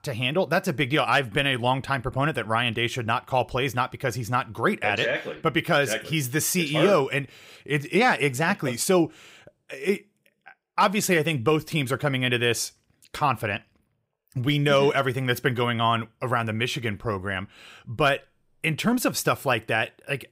to handle. That's a big deal. I've been a longtime proponent that Ryan Day should not call plays, not because he's not great exactly. at it, but because exactly. he's the CEO. It's and it's, yeah, exactly. So it, obviously, I think both teams are coming into this confident. We know everything that's been going on around the Michigan program. But in terms of stuff like that, like,